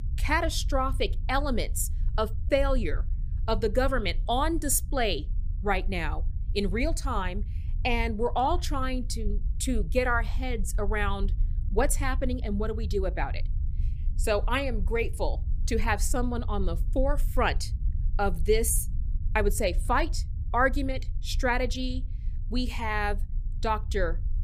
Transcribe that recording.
catastrophic elements of failure of the government on display right now in real time and we're all trying to to get our heads around what's happening and what do we do about it. So I am grateful to have someone on the forefront of this I would say fight, argument, strategy. We have Dr.